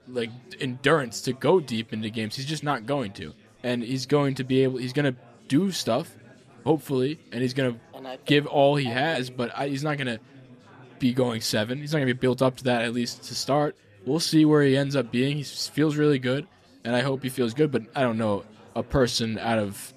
like endurance to go deep into games, he's just not going to. And he's going to be able, he's going to do stuff, hopefully, and he's going to give all he I has, he but I, he's not going to be going seven. He's not going to be built up to that, at least to start. We'll see where he ends up being. He feels really good, and I hope he feels good, but I don't know a person out of